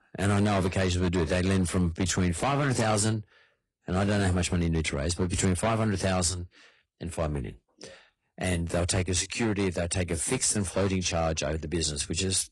And I know of occasions we do it. They lend from between 500000 and I don't know how much money you need to raise, but between 500000 And five million. And they'll take a security if they take a fixed and floating charge over the business, which is,